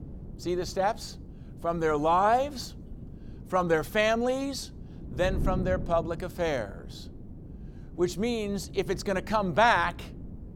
See the steps? From their lives, from their families, then from their public affairs. Which means if it's going to come back,